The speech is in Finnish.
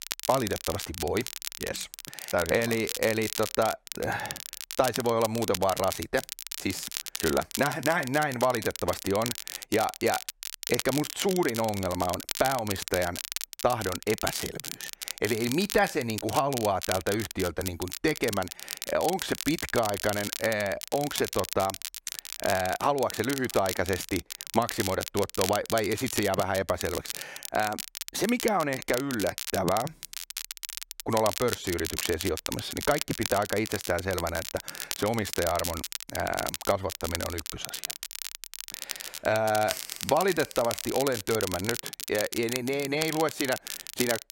Valitettavasti voi. Yes. Täysin eli, eli, eli tota, tai se voi olla muuten vain rasite. Siis Kyllä, näin, näin valitettavasti on, ja, ja ehkä minusta suurin ongelma on pääomistajan tahdon epäselvyys. Eli mitä se niinku haluaa tältä yhtiöltä niinku tekemään, onko se pitkäaikainen, onko se, tota, se lyhytaikaisesti maksimoida tuottoa, vai, vai sitten se jää vähän epäselväksi. Se mikä on ehkä yllättävää, kun ollaan pörssiyritykseen sijoittamassa, niin kaikki pitää aika itsestään selvänä, että se omistaja-arvon kasvattaminen on ykkösasia. Valitettavasti olen törmännyt, ja ne, ne, ne ei lue siinä, siinä